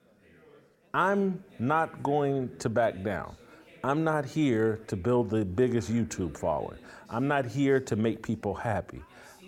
I'm not going to back down. I'm not here to build the biggest YouTube following. I'm not here to make people happy.